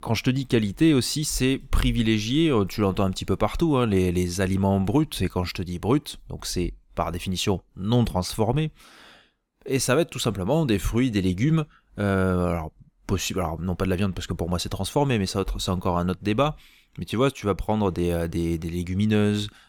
quand je te dis qualité aussi, c'est privilégié. Tu l'entends un petit peu partout. Hein, les, les aliments bruts. Et quand je te dis brut, donc c'est par définition non transformé. Et ça va être tout simplement des fruits, des légumes. Euh, alors, alors, non, pas de la viande parce que pour moi c'est transformé, mais ça, c'est encore un autre débat. Mais tu vois, si tu vas prendre des, des, des légumineuses,